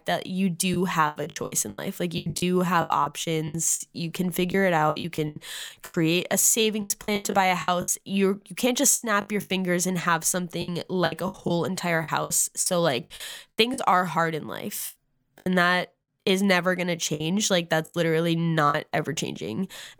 that you do have a choice in life. Like, you do have options. You can figure it out. You can create a savings plan to buy a house. You're, you can't just snap your fingers and have something like a whole entire house. So, like, things are hard in life. And that. Is never gonna change. Like that's literally not ever changing,